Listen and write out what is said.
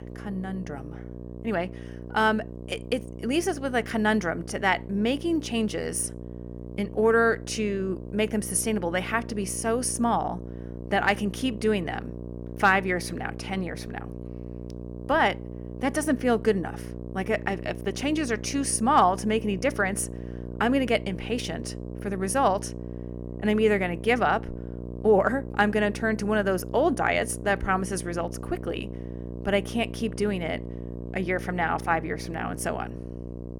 conundrum. Anyway, um, it, it leaves us with a conundrum to that making changes in order to make them sustainable, they have to be so small that I can keep doing them five years from now, 10 years from now but that doesn't feel good enough like if the changes are too small to make any difference I'm going to get impatient for the result and I'm either going to give up or I'm going to turn to one of those old diets that promises results quickly but I can't keep doing it a year from now five years from now and so on